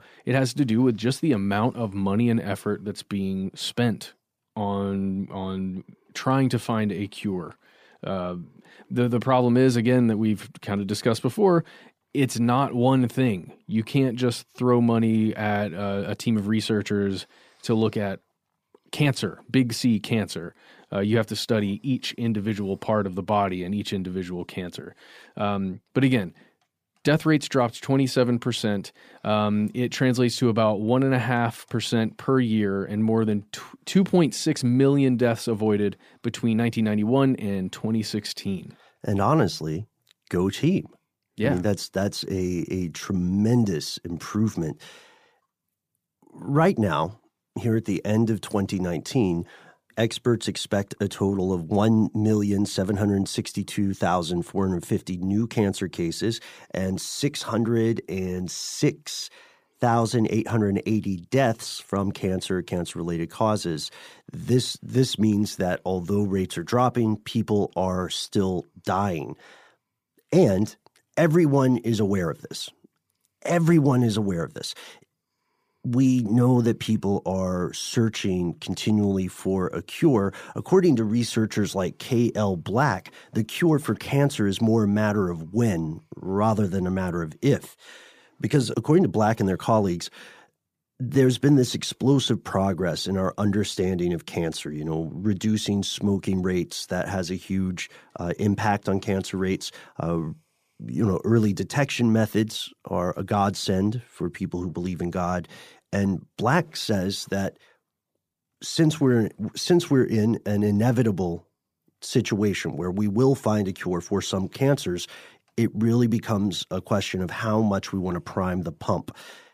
it has to do with just the amount of money and effort that's being spent on, on trying to find a cure. Uh, the the problem is again that we've kind of discussed before. It's not one thing. You can't just throw money at uh, a team of researchers to look at cancer, big C cancer. Uh, you have to study each individual part of the body and each individual cancer. Um, but again. Death rates dropped twenty seven percent. It translates to about one and a half percent per year, and more than 2- two point six million deaths avoided between nineteen ninety one and twenty sixteen. And honestly, go team! Yeah, I mean, that's that's a a tremendous improvement. Right now, here at the end of twenty nineteen. Experts expect a total of one million seven hundred sixty-two thousand four hundred fifty new cancer cases and six hundred and six thousand eight hundred eighty deaths from cancer, cancer-related causes. This this means that although rates are dropping, people are still dying, and everyone is aware of this. Everyone is aware of this we know that people are searching continually for a cure according to researchers like KL Black the cure for cancer is more a matter of when rather than a matter of if because according to black and their colleagues there's been this explosive progress in our understanding of cancer you know reducing smoking rates that has a huge uh, impact on cancer rates uh, you know early detection methods are a godsend for people who believe in god and black says that since we're since we're in an inevitable situation where we will find a cure for some cancers it really becomes a question of how much we want to prime the pump